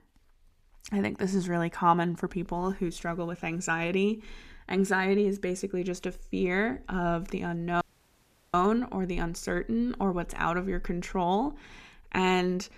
I think this is really common for people who struggle with anxiety. Anxiety is basically just a fear of the unknown or the uncertain or what's out of your control. And